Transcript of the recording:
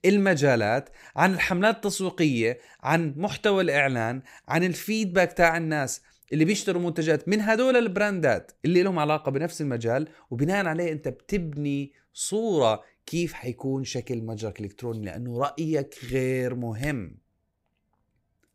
المجالات، عن الحملات التسويقية، عن محتوى الإعلان، عن الفيدباك تاع الناس اللي بيشتروا منتجات من هدول البراندات اللي لهم علاقة بنفس المجال، وبناء عليه أنت بتبني صورة كيف حيكون شكل متجرك الإلكتروني لأنه رأيك غير مهم.